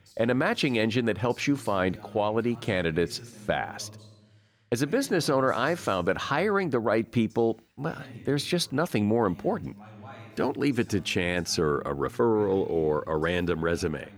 and a matching engine that helps you find quality candidates fast. As a business owner, I've found that hiring the right people, well, there's just nothing more important. Don't leave it to chance or a referral or a random resume.